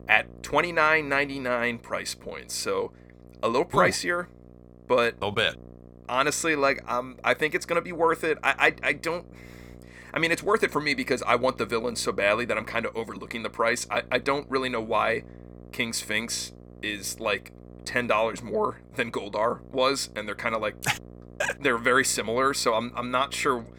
at 29.99 price points. So a little pricier, Ooh. but I'll bet. Honestly, like I'm um, I think it's going to be worth it. I, I I don't I mean, it's worth it for me because I want the villains so badly that I'm kind of overlooking the price. I I don't really know why King Sphinx is like ten dollars more than Goldar was and they're kind of like they're very similar. So I'm I'm not sure